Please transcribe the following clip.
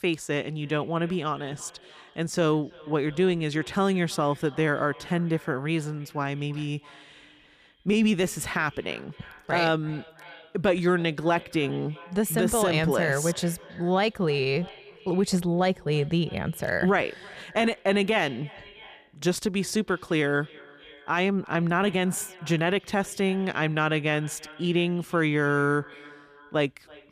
it and you don't want to be honest. And so what you're doing is you're telling yourself that there are ten different reasons why maybe maybe this is happening. Right. Um, but you're neglecting the simple the answer which is likely which is likely the answer. Right. And and again, just to be super clear, I am I'm not against genetic testing, I'm not against eating for your like